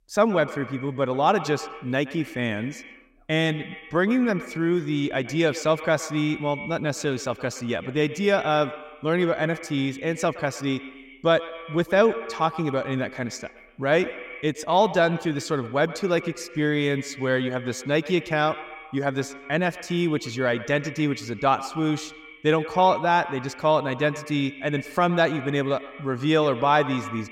some Web3 people, but a lot of just Nike fans and bringing them through the idea of self custody. Well, not necessarily self custody yet, but the idea of learning about NFTs and self custody, but without talking about any of that kind of stuff, right? Yeah. It's all done through this sort of Web2 like experience where you have this Nike account. You have this NFT, which is your identity, which is a dot swoosh. They don't call it that; they just call it an identity. And then from that, you've been able to reveal or buy these these